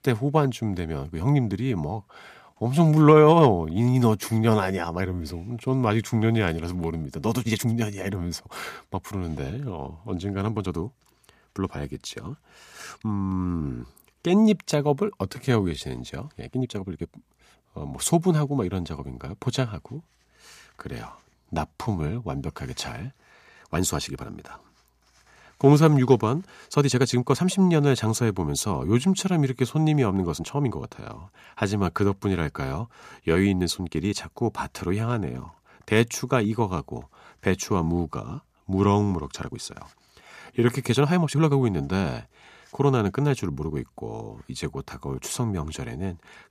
40대 후반쯤 되면 그 형님들이 뭐 엄청 불러요. 이너 중년 아니야. 막 이러면서. 전 아직 중년이 아니라서 모릅니다. 너도 이제 중년이야. 이러면서 막 부르는데 어, 언젠간 한번 저도 불러봐야겠죠. 음. 깻잎 작업을 어떻게 하고 계시는지요? 예, 깻잎 작업을 이렇게 어, 뭐 소분하고 막 이런 작업인가요? 포장하고? 그래요. 납품을 완벽하게 잘 완수하시기 바랍니다. 0365번. 서디, 제가 지금껏 30년을 장사해 보면서 요즘처럼 이렇게 손님이 없는 것은 처음인 것 같아요. 하지만 그 덕분이랄까요? 여유 있는 손길이 자꾸 밭으로 향하네요. 대추가 익어가고 배추와 무가 무럭무럭 자라고 있어요. 이렇게 계절은 하염없이 흘러가고 있는데 코로나는 끝날 줄 모르고 있고 이제 곧 다가올 추석 명절에는